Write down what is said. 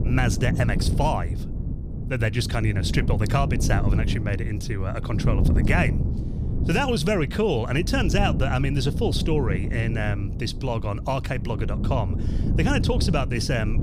Mazda MX5 that they just kind of, you know, stripped all the car bits out of and actually made it into a, a controller for the game. So that was very cool. And it turns out that, I mean, there's a full story in um, this blog on rkblogger.com. that kind of talks about this um,